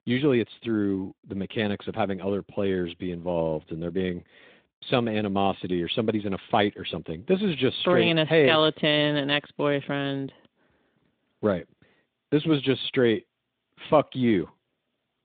Usually it's through the mechanics of having other players be involved and there being some animosity or somebody's in a fight or something. This is just straight... Bringing a skeleton, hey. an ex-boyfriend. Right. This was just straight... Fuck you.